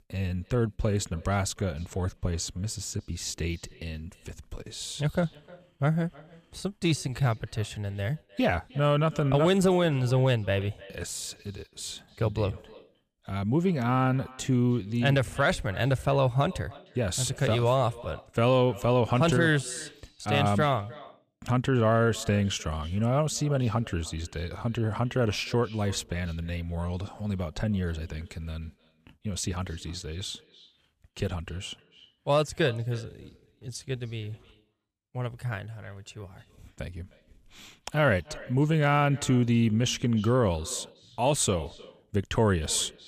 in third place, Nebraska in fourth place, Mississippi State in fifth place. Okay. Okay. Some decent competition in there. Yeah, no, nothing. A nothing. win's a win is a win, baby. Yes, it is. Go Blue. Uh, moving on to the and a freshman and a fellow hunter. Yes, Not to cut fel- you off, but fellow fellow hunters. Hunters stand um, strong. Hunters are staying strong. You know, I don't see many hunters these days. Hunter Hunter had a short lifespan in the name world, only about ten years, I think. And then, you know, see hunters these days, kid hunters. Well, it's good because it's good to be. One of a kind, Hunter, which you are. Thank you. All right, moving on to the Michigan girls, also victorious.